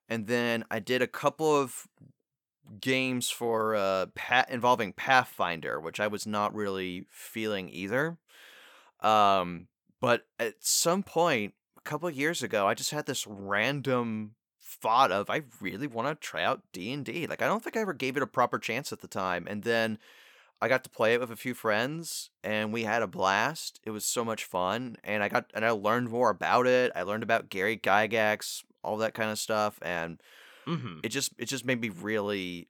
And then I did a couple of games for uh, Pat involving Pathfinder, which I was not really feeling either. Um, but at some point a couple of years ago, I just had this random thought of i really want to try out d&d like i don't think i ever gave it a proper chance at the time and then i got to play it with a few friends and we had a blast it was so much fun and i got and i learned more about it i learned about gary gygax all that kind of stuff and mm-hmm. it just it just made me really